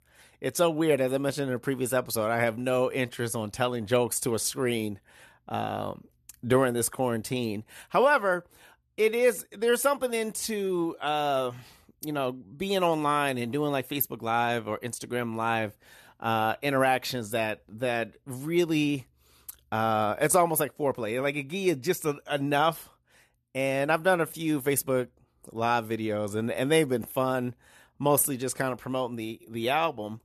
it's so weird, as I mentioned in a previous episode, I have no interest on in telling jokes to a screen um, during this quarantine. However, it is there's something into uh, you know, being online and doing like Facebook Live or Instagram live uh, interactions that that really uh it's almost like foreplay. Like a gia is just a, enough. And I've done a few Facebook live videos and, and they've been fun, mostly just kind of promoting the, the album.